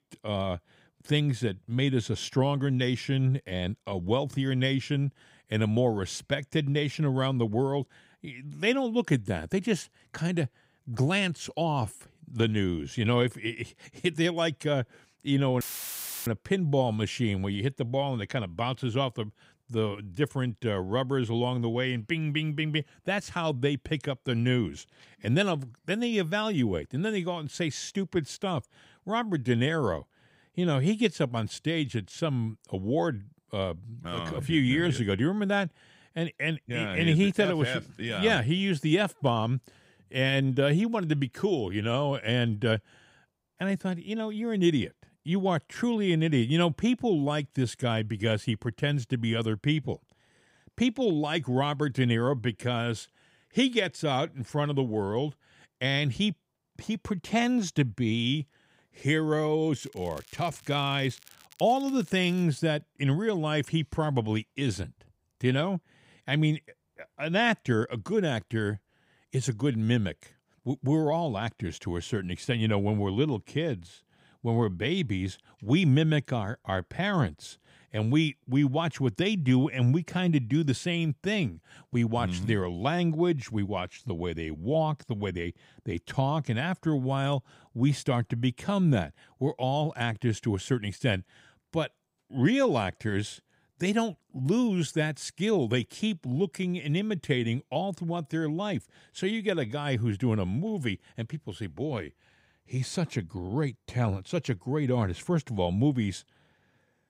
Uh, Things that made us a stronger nation and a wealthier nation and a more respected nation around the world, they don't look at that. They just kind of glance off the news. You know, if, if they're like, uh, you know, in a pinball machine where you hit the ball and it kind of bounces off the, the different uh, rubbers along the way and bing, bing, bing, bing. That's how they pick up the news. And then, then they evaluate and then they go out and say stupid stuff. Robert De Niro. You know, he gets up on stage at some award uh, oh, a, a few years did. ago. Do you remember that? And and, yeah, and he, he said it was f, yeah. yeah. He used the f bomb, and uh, he wanted to be cool. You know, and uh, and I thought, you know, you're an idiot. You are truly an idiot. You know, people like this guy because he pretends to be other people. People like Robert De Niro because he gets out in front of the world and he he pretends to be. Heroes or tough guys, all of the things that in real life he probably isn't. You know, I mean, an actor, a good actor, is a good mimic. We're all actors to a certain extent, you know, when we're little kids. When we're babies, we mimic our, our parents and we we watch what they do and we kind of do the same thing. We watch mm. their language, we watch the way they walk, the way they, they talk, and after a while we start to become that. We're all actors to a certain extent. But real actors, they don't lose that skill. They keep looking and imitating all throughout their life. So you get a guy who's doing a movie, and people say, Boy. He's such a great talent, such a great artist. First of all, movies